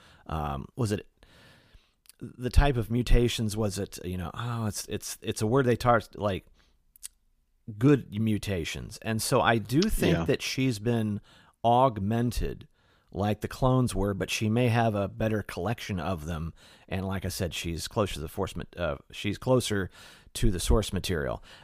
was it the type of mutations? Was it you know? Oh, it's it's it's a word they tart like good mutations. And so I do think yeah. that she's been augmented like the clones were, but she may have a better collection of them. And like I said, she's closer to the force. Ma- uh, she's closer to the source material.